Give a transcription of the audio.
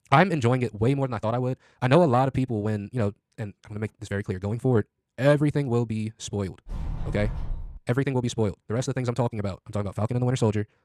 I'm enjoying it way more than I thought I would. I know a lot of people, when, you know, and I'm going to make this very clear going forward, everything will be spoiled okay everything will be spoiled the rest of the things i'm talking about i'm talking about falcon and the winter soldier